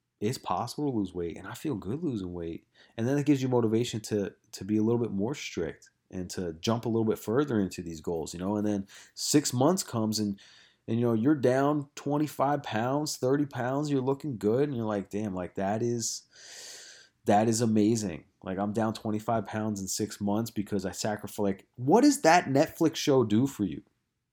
it's possible to lose weight and i feel good losing weight and then it gives you motivation to to be a little bit more strict and to jump a little bit further into these goals you know and then six months comes and and you know you're down 25 pounds 30 pounds you're looking good and you're like damn like that is that is amazing like i'm down 25 pounds in six months because i sacrificed like what does that netflix show do for you